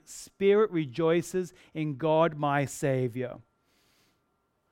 spirit rejoices in God, my Savior.